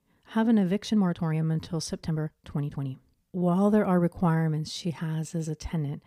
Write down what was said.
Have an eviction moratorium until September 2020. While there are requirements she has as a tenant